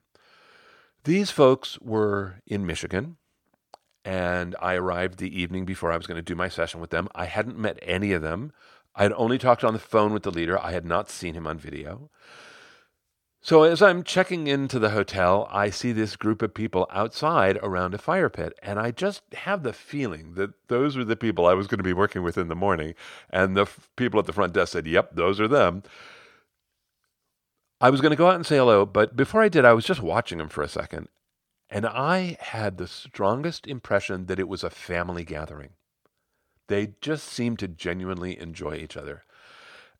These folks were in Michigan, and I arrived the evening before I was going to do my session with them. I hadn't met any of them. I had only talked on the phone with the leader. I had not seen him on video. So as I'm checking into the hotel, I see this group of people outside around a fire pit, and I just have the feeling that those were the people I was going to be working with in the morning, and the f- people at the front desk said, "Yep, those are them." I was going to go out and say hello, but before I did, I was just watching them for a second, and I had the strongest impression that it was a family gathering. They just seemed to genuinely enjoy each other.